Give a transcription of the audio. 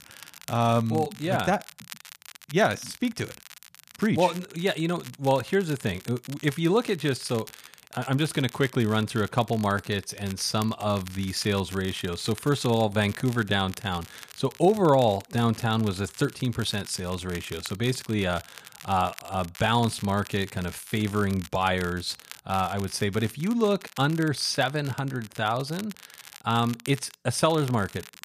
Um, well, yeah. Like that. Yeah, speak to it. Preach. Well, yeah, you know, well, here's the thing. If you look at just, so I'm just going to quickly run through a couple markets and some of the sales ratios. So first of all, Vancouver downtown. So overall, downtown was a 13% sales ratio. So basically a, a, a balanced market kind of favoring buyers, uh, I would say. But if you look under 700,000, um, it's a seller's market